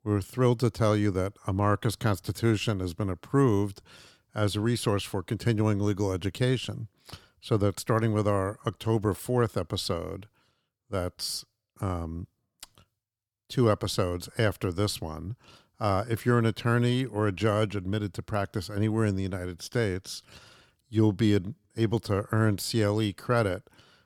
thrilled to tell you that a Constitution has been approved. As a resource for continuing legal education, so that starting with our October 4th episode, that's um, two episodes after this one, uh, if you're an attorney or a judge admitted to practice anywhere in the United States, you'll be able to earn CLE credit